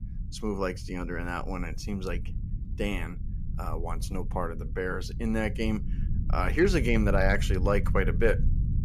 Smooth likes the under in that one. It seems like Dan uh, wants no part of the Bears in that game. Uh, here's a game that I actually like quite a bit.